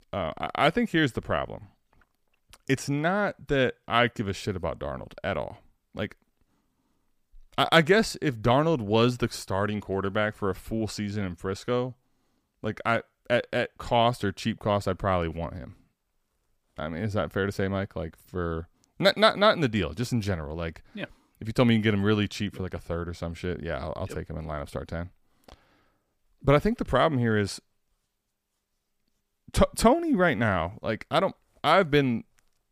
I, I think here's the problem. It's not that I give a shit about Darnold at all, like. I guess if Darnold was the starting quarterback for a full season in Frisco, like I at, at cost or cheap cost, I'd probably want him. I mean, is that fair to say, Mike? Like for not not, not in the deal, just in general. Like yeah. if you told me you can get him really cheap for like a third or some shit, yeah, I'll, I'll yep. take him in lineup start ten. But I think the problem here is t- Tony right now, like I don't I've been